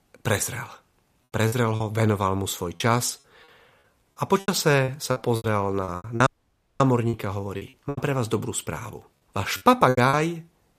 prezrel prezrel ho, venoval mu svoj čas a počase sa pozrel na námorníka a hovorí, mám pre vás dobrú správu. Váš papagáj